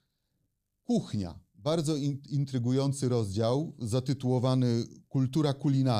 kuchnia bardzo intrygujący rozdział zatytułowany Kultura